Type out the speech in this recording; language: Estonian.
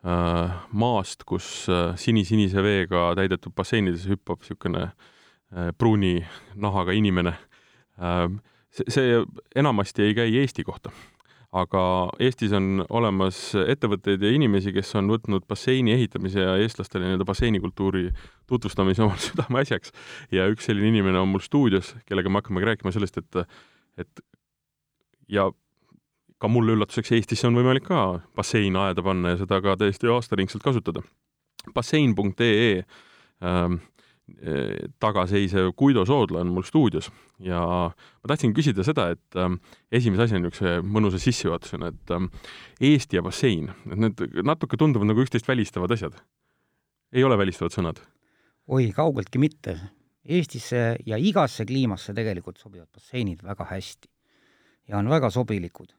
maast , kus sinisinise veega täidetud basseinidesse hüppab siukene pruuninahaga inimene . see enamasti ei käi Eesti kohta , aga Eestis on olemas ettevõtteid ja inimesi , kes on võtnud basseini ehitamise ja eestlastele nii-öelda basseini kultuuri tutvustamise oma südameasjaks . ja üks selline inimene on mul stuudios , kellega me hakkamegi rääkima sellest , et , et ja ka mulle üllatuseks Eestisse on võimalik ka basseinaeda panna ja seda ka täiesti aastaringselt kasutada . bassein.ee tagaseisev Guido Soodla on mul stuudios ja ma tahtsin küsida seda , et esimese asja niisuguse mõnusa sissejuhatusena , et Eesti ja bassein , need natuke tunduvad nagu üksteist välistavad asjad . ei ole välistavad sõnad ? oi , kaugeltki mitte . Eestisse ja igasse kliimasse tegelikult sobivad basseinid väga hästi . ja on väga sobilikud